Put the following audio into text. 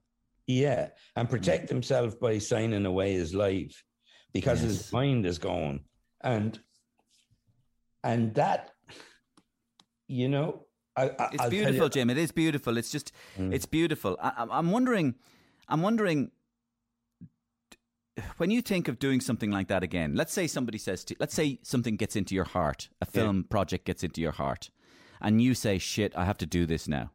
Yeah. And protect himself by signing away his life. Because his mind is gone. And and that you know, I, I, it's I'll beautiful jim it is beautiful it's just mm. it's beautiful I, i'm wondering i'm wondering when you think of doing something like that again let's say somebody says to let's say something gets into your heart a film yeah. project gets into your heart and you say shit i have to do this now